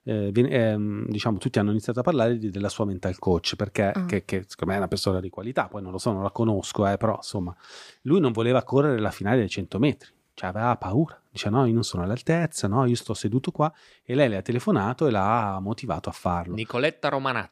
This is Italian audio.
eh, ven- eh, diciamo tutti hanno iniziato a parlare di- della sua mental coach perché oh. che, che secondo me è una persona di qualità poi non lo so non la conosco eh, però insomma lui non voleva correre la finale dei 100 metri cioè aveva paura Dice, no, io non sono all'altezza, no, io sto seduto qua. E lei le ha telefonato e l'ha motivato a farlo, Nicoletta